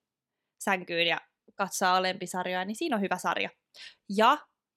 sänkyyn ja katsoa alempi sarjaa, niin siinä on hyvä sarja. Ja